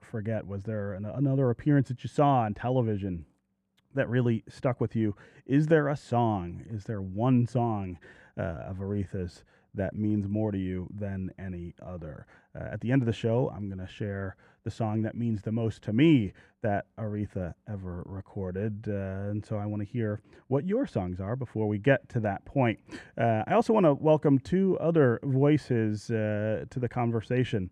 forget? Was there an- another appearance that you saw on television that really stuck with you? Is there a song? Is there one song uh, of Aretha's? That means more to you than any other. Uh, at the end of the show, I'm going to share the song that means the most to me that Aretha ever recorded. Uh, and so I want to hear what your songs are before we get to that point. Uh, I also want to welcome two other voices uh, to the conversation.